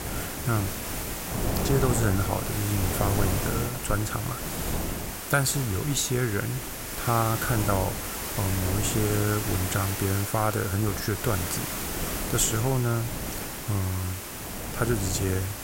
，那这些都是很好的，就是你发挥你的专长嘛。但是有一些人，他看到呃某一些文章，别人发的很有趣的段子的时候呢，嗯、呃。他就直接